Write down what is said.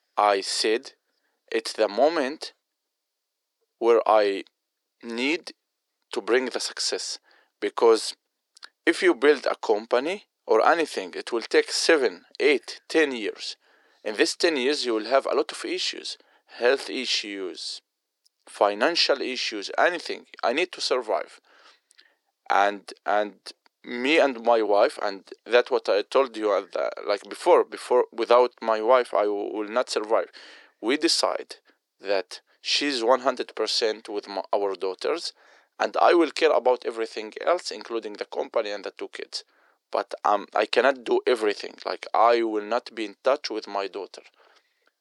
I said it's the moment where I need to bring the success. Because if you build a company or anything, it will take seven, eight, ten years. In this ten years, you will have a lot of issues, health issues, financial issues, anything. I need to survive. And and me and my wife and that's what I told you and, uh, like before before without my wife, I w- will not survive. We decide that she's 100 percent with my, our daughters and I will care about everything else, including the company and the two kids. but um, I cannot do everything like I will not be in touch with my daughter.